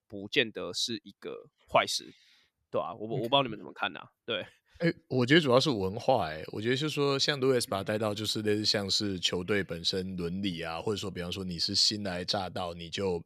不见得是一个坏事，对吧、啊？我我不知道你们怎么看啊、okay. 对，哎、欸，我觉得主要是文化、欸。哎，我觉得就是说，像 Louis 把他带到，就是类似像是球队本身伦理啊，或者说，比方说你是新来乍到，你就